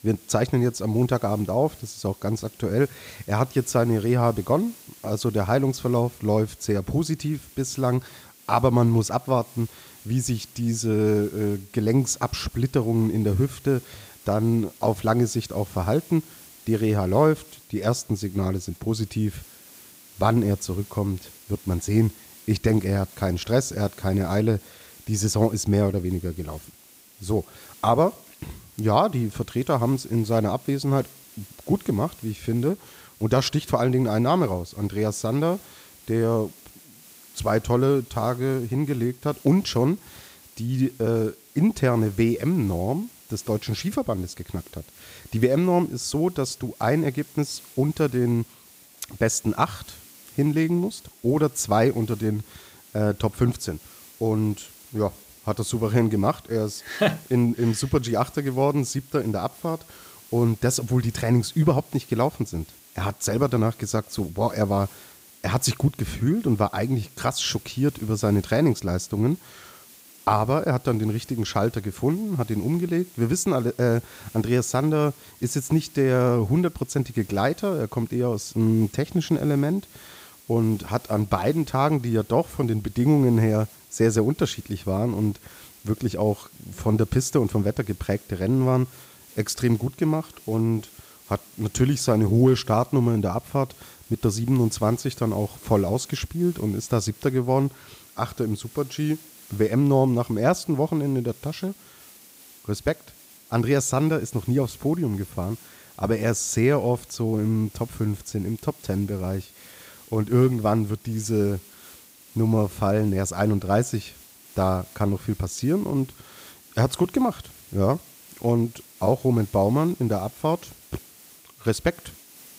wir zeichnen jetzt am Montagabend auf. Das ist auch ganz aktuell. Er hat jetzt seine Reha begonnen. Also der Heilungsverlauf läuft sehr positiv bislang. Aber man muss abwarten, wie sich diese Gelenksabsplitterungen in der Hüfte dann auf lange Sicht auch verhalten. Die Reha läuft. Die ersten Signale sind positiv. Wann er zurückkommt, wird man sehen. Ich denke, er hat keinen Stress, er hat keine Eile. Die Saison ist mehr oder weniger gelaufen. So, aber ja, die Vertreter haben es in seiner Abwesenheit gut gemacht, wie ich finde. Und da sticht vor allen Dingen ein Name raus. Andreas Sander, der zwei tolle Tage hingelegt hat und schon die äh, interne WM-Norm des Deutschen Skiverbandes geknackt hat. Die WM-Norm ist so, dass du ein Ergebnis unter den besten acht, Hinlegen musst oder zwei unter den äh, Top 15. Und ja, hat das souverän gemacht. Er ist im in, in Super G8 geworden, siebter in der Abfahrt. Und das, obwohl die Trainings überhaupt nicht gelaufen sind. Er hat selber danach gesagt, so, boah, er war er hat sich gut gefühlt und war eigentlich krass schockiert über seine Trainingsleistungen. Aber er hat dann den richtigen Schalter gefunden, hat ihn umgelegt. wir wissen alle äh, Andreas Sander ist jetzt nicht der hundertprozentige Gleiter er kommt eher aus einem technischen Element und hat an beiden Tagen die ja doch von den Bedingungen her sehr sehr unterschiedlich waren und wirklich auch von der Piste und vom Wetter geprägte Rennen waren extrem gut gemacht und hat natürlich seine hohe Startnummer in der Abfahrt mit der 27 dann auch voll ausgespielt und ist da siebter geworden achter im Super G. WM-Norm nach dem ersten Wochenende in der Tasche. Respekt. Andreas Sander ist noch nie aufs Podium gefahren, aber er ist sehr oft so im Top 15, im Top 10 Bereich. Und irgendwann wird diese Nummer fallen. Er ist 31. Da kann noch viel passieren. Und er hat es gut gemacht. Ja. Und auch Roman Baumann in der Abfahrt. Respekt.